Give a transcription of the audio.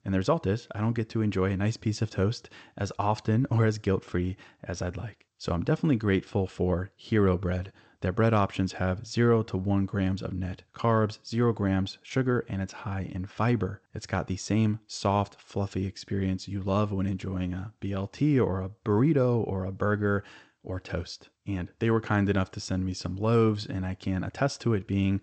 And the result is I don't get to enjoy a nice piece of toast as often or as guilt free as I'd like. So I'm definitely grateful for Hero Bread. Their bread options have 0 to 1 grams of net carbs, 0 grams sugar, and it's high in fiber. It's got the same soft, fluffy experience you love when enjoying a BLT or a burrito or a burger or toast. And they were kind enough to send me some loaves and I can attest to it being